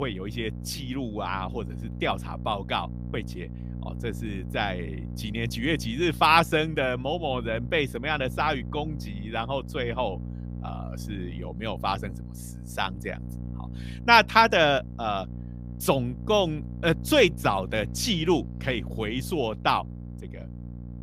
会有一些记录啊，或者是调查报告会写哦，这是在几年几月几日发生的某某人被什么样的鲨鱼攻击，然后最后呃是有没有发生什么死伤这样子。好，那它的呃。总共呃，最早的记录可以回溯到这个